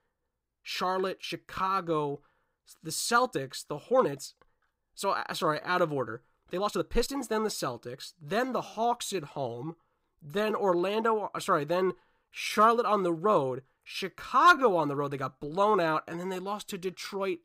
Charlotte Chicago the Celtics the Hornets so sorry out of order they lost to the Pistons then the Celtics then the Hawks at home then orlando or sorry then charlotte on the road chicago on the road they got blown out and then they lost to detroit